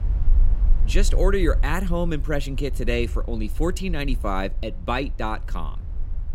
Just order your at home impression kit today for only $14.95 at bite.com.